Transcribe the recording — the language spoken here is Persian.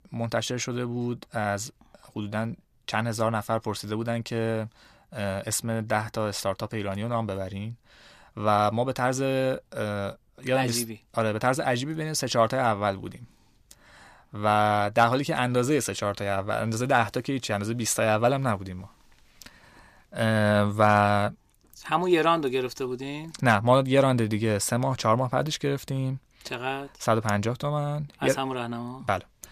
منتشر شده بود از حدودا چند هزار نفر پرسیده بودن که اسم 10 تا استارتاپ ایرانی رو نام ببرین و ما به طرز یا آره به طرز عجیبی بین سه چهار اول بودیم و در حالی که اندازه سه چهار تا اول اندازه ده تا که هیچ اندازه 20 تا اول هم نبودیم ما و همون یه راند رو گرفته بودیم نه ما یه راند دیگه سه ماه چهار ماه بعدش گرفتیم چقدر 150 تومن از یه... همون راهنما بله